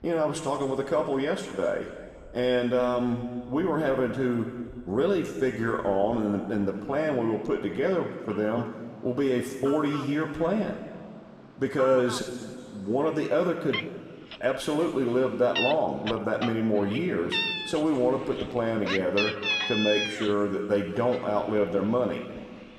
you know i was talking with a couple yesterday and um, we were having to really figure on and the, and the plan we will put together for them will be a forty year plan because one or the other could absolutely live that long live that many more years so we want to put the plan together to make sure that they don't outlive their money,